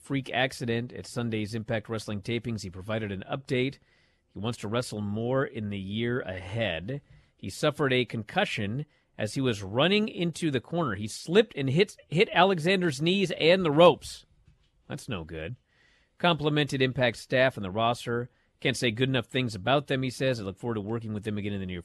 freak accident at Sunday's Impact Wrestling tapings, he provided an update. He wants to wrestle more in the year ahead. He suffered a concussion as he was running into the corner. He slipped and hit hit Alexander's knees and the ropes. That's no good complimented impact staff and the roster can't say good enough things about them he says i look forward to working with them again in the near